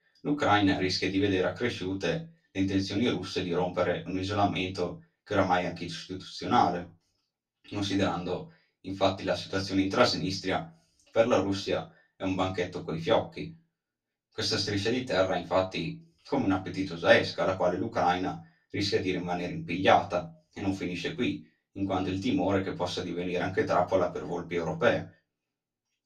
l'Ucraina rischia di vedere accresciute le intenzioni russe di rompere un isolamento che oramai è anche istituzionale, considerando infatti la situazione in Trasnistria per la Russia è un banchetto coi fiocchi. Questa striscia di terra è infatti come un appetito zaesca alla quale l'Ucraina rischia di rimanere impigliata, e non finisce qui, in quanto il timore che possa divenire anche trappola per volpi europee.